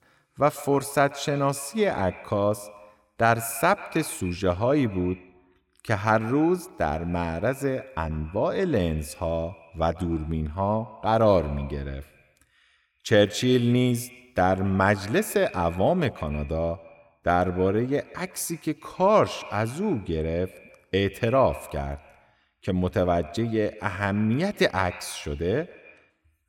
و فرصت شناسی عکاس در ثبت سوژه هایی بود که هر روز در معرض انواع لنزها ها و دورمین ها قرار می گرفت. چرچیل نیز در مجلس عوام کانادا درباره عکسی که کارش از او گرفت اعتراف کرد که متوجه اهمیت عکس شده